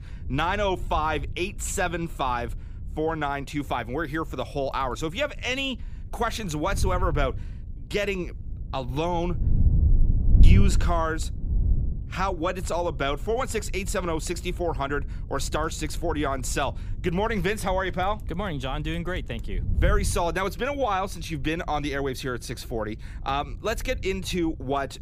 905-875-4925. And we're here for the whole hour. So if you have any questions whatsoever about getting a loan, used cars, how what it's all about 416-870-6400 or star 640 on cell. Good morning Vince, how are you pal? Good morning John, doing great, thank you. Very solid. Now it's been a while since you've been on the airwaves here at 640. Um, let's get into what